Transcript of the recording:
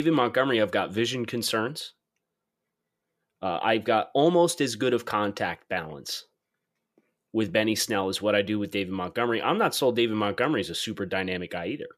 Montgomery, I've got vision concerns. Uh, I've got almost as good of contact balance with Benny Snell as what I do with David Montgomery. I'm not sold David Montgomery is a super dynamic guy either.